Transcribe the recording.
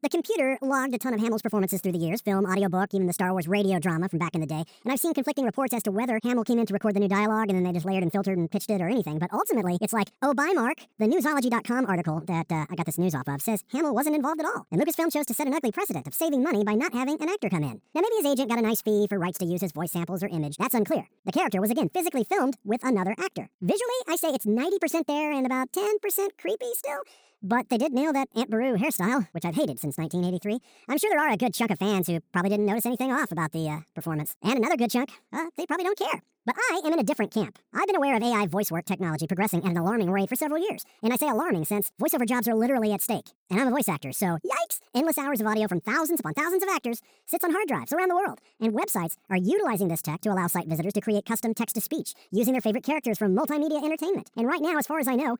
the computer logged a ton of Hamill's performances through the years, film, audiobook, even the Star Wars radio drama from back in the day, and I've seen conflicting reports as to whether Hamill came in to record the new dialogue, and then they just layered and filtered and pitched it or anything, but ultimately, it's like, oh, by Mark, the Newsology.com article that uh, I got this news off of says Hamill wasn't involved at all, and Lucasfilm chose to set an ugly precedent of saving money by not having an actor come in. Now maybe his agent got a nice fee for rights to use his voice samples or image. That's unclear. The character was again physically filmed with another actor. Visually, I say it's ninety percent there and about ten percent creepy still. But they did nail that Aunt Beru hairstyle, which I've hated since 1983. I'm sure there are a good chunk of fans who probably didn't notice anything off about the uh, performance, and another good chunk, uh, they probably don't care. But I am in a different camp. I've been aware of AI voice work technology progressing at an alarming rate for several years, and I say alarming since voiceover jobs are literally at stake. And I'm a voice actor, so yikes. Endless hours of audio from thousands upon thousands of actors sits on hard drives around the world, and websites are utilizing this tech to allow site visitors to create custom text-to-speech using their favorite characters from multimedia entertainment and right now as far as i know